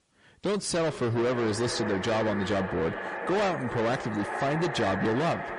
Don't settle for whoever has listed their job on the job board. Go out and proactively find the job you'll love.